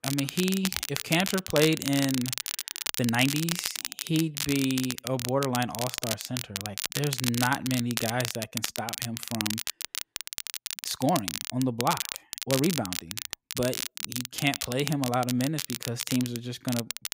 i mean he if cantor played in the 90s, he'd be a borderline all star center. Like, there's not many guys that can stop him from scoring on the block or rebounding. But you can't play him a lot of minutes because teams are just going to